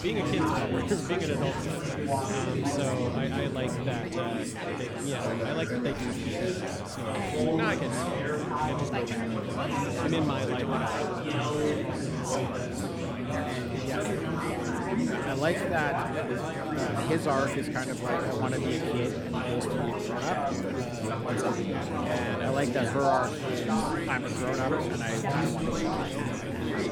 being a kid's better being an adult sucks um, so I, I like that uh, they you know i like that they do keep it as you know she's like no nah, i can't do that i can't i can't just go back i gotta i'm in my life i gotta do my life as it is yep yeah. i liked that uh, his arc is kind of like i want to be a kid and he goes to be a grown up and i like that her arc is i'm a grown up and i kind of want to be a kid